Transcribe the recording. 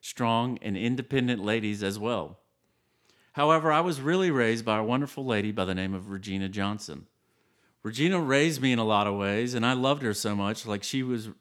strong, and independent ladies as well. However, I was really raised by a wonderful lady by the name of Regina Johnson. Regina raised me in a lot of ways, and I loved her so much like she was